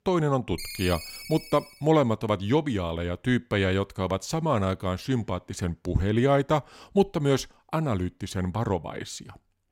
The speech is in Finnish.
toinen on tutkija, mutta molemmat ovat joviaaleja tyyppejä, jotka ovat samaan aikaan sympaattisen puheliaita, mutta myös analyyttisen varovaisia.